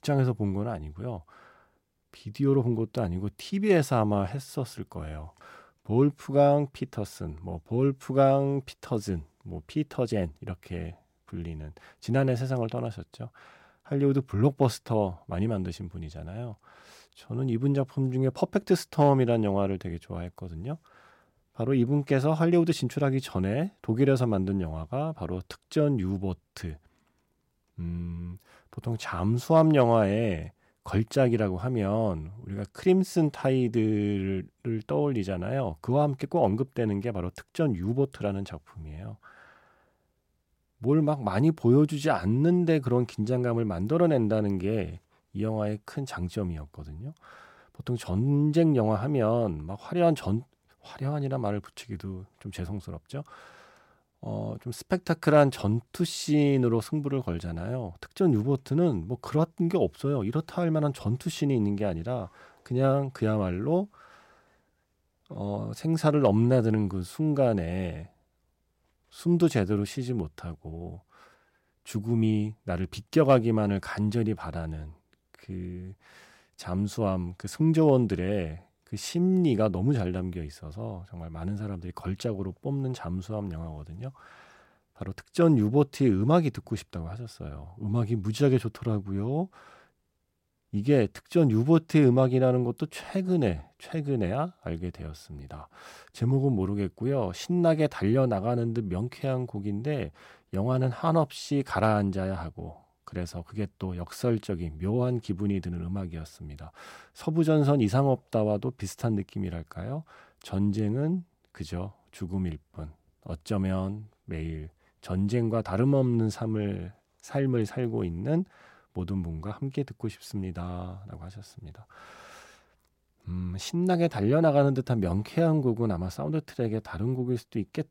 본건 아니고요. 비디오로 본 것도 아니고 TV에서 아마 했었을 거예요. 볼프강 피터슨, 뭐 볼프강 피터슨, 뭐 피터젠 이렇게 불리는 지난해 세상을 떠나셨죠. 할리우드 블록버스터 많이 만드신 분이잖아요. 저는 이분 작품 중에 퍼펙트 스톰이라는 영화를 되게 좋아했거든요. 바로 이분께서 할리우드 진출하기 전에 독일에서 만든 영화가 바로 특전 유버트. 음, 보통 잠수함 영화의 걸작이라고 하면 우리가 크림슨 타이드를 떠올리잖아요. 그와 함께 꼭 언급되는 게 바로 특전 유버트라는 작품이에요. 뭘막 많이 보여주지 않는데 그런 긴장감을 만들어낸다는 게이 영화의 큰 장점이었거든요. 보통 전쟁 영화 하면 막 화려한 전, 화려한 이란 말을 붙이기도 좀 죄송스럽죠. 어, 좀 스펙타클한 전투씬으로 승부를 걸잖아요. 특전 유버트는뭐 그렇던 게 없어요. 이렇다 할 만한 전투씬이 있는 게 아니라 그냥 그야말로 어, 생사를 엄나드는그 순간에 숨도 제대로 쉬지 못하고 죽음이 나를 비껴가기만을 간절히 바라는 그 잠수함 그 승조원들의 그 심리가 너무 잘 담겨 있어서 정말 많은 사람들이 걸작으로 뽑는 잠수함 영화거든요 바로 특전 유보티 음악이 듣고 싶다고 하셨어요 음악이 무지하게 좋더라고요. 이게 특전 유보트의 음악이라는 것도 최근에, 최근에야 알게 되었습니다. 제목은 모르겠고요. 신나게 달려나가는 듯 명쾌한 곡인데, 영화는 한없이 가라앉아야 하고, 그래서 그게 또 역설적인 묘한 기분이 드는 음악이었습니다. 서부전선 이상없다와도 비슷한 느낌이랄까요? 전쟁은 그저 죽음일 뿐. 어쩌면 매일 전쟁과 다름없는 삶을, 삶을 살고 있는 모든 분과 함께 듣고 싶습니다라고 하셨습니다. 음, 신나게 달려나가는 듯한 명쾌한 곡은 아마 사운드 트랙의 다른 곡일 수도